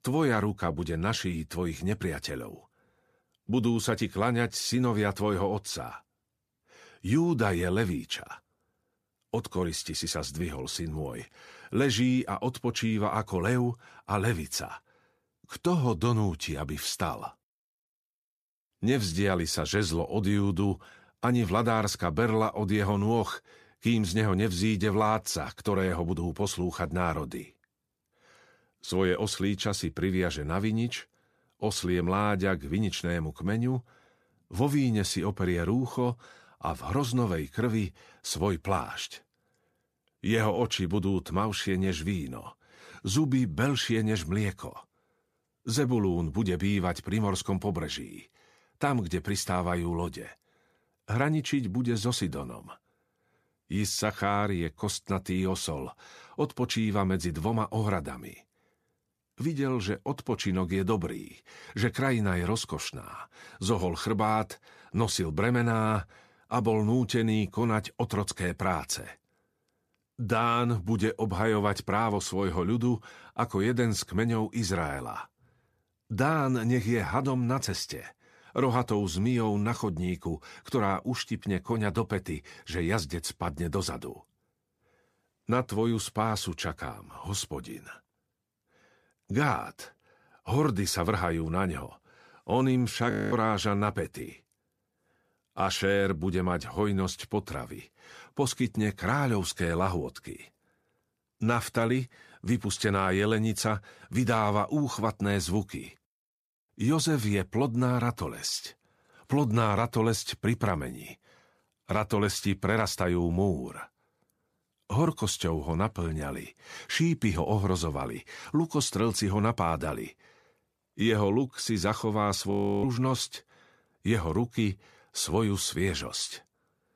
Tvoja ruka bude naší tvojich nepriateľov. Budú sa ti klaňať synovia tvojho otca. Júda je levíča. Od koristi si sa zdvihol, syn môj. Leží a odpočíva ako lev a levica. Kto ho donúti, aby vstal? Nevzdiali sa žezlo od Júdu, ani vladárska berla od jeho nôh, kým z neho nevzíde vládca, ktorého budú poslúchať národy. Svoje oslíča si priviaže na vinič, oslie mláďa k viničnému kmenu, vo víne si operie rúcho a v hroznovej krvi svoj plášť. Jeho oči budú tmavšie než víno, zuby belšie než mlieko. Zebulún bude bývať pri morskom pobreží, tam, kde pristávajú lode. Hraničiť bude s so Osidonom, Sachár je kostnatý osol, odpočíva medzi dvoma ohradami. Videl, že odpočinok je dobrý, že krajina je rozkošná, zohol chrbát, nosil bremená a bol nútený konať otrocké práce. Dán bude obhajovať právo svojho ľudu ako jeden z kmeňov Izraela. Dán nech je hadom na ceste – rohatou zmijou na chodníku, ktorá uštipne koňa do pety, že jazdec padne dozadu. Na tvoju spásu čakám, hospodin. Gád, hordy sa vrhajú na ňo, on im však doráža na pety. A šér bude mať hojnosť potravy, poskytne kráľovské lahôdky. Naftali, vypustená jelenica, vydáva úchvatné zvuky. Jozef je plodná ratolesť. Plodná ratolesť pri pramení. Ratolesti prerastajú múr. Horkosťou ho naplňali, šípy ho ohrozovali, lukostrelci ho napádali. Jeho luk si zachová svoju pružnosť, jeho ruky svoju sviežosť.